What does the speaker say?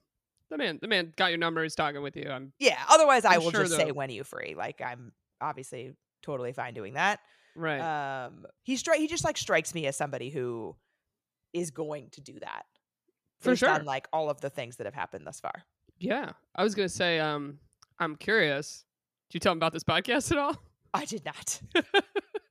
the man the man got your number, he's talking with you. I'm, yeah. Otherwise I'm I will sure just though. say when are you free. Like I'm obviously totally fine doing that. Right. Um he stri- he just like strikes me as somebody who is going to do that for sure on, like all of the things that have happened thus far yeah i was going to say um, i'm curious did you tell him about this podcast at all i did not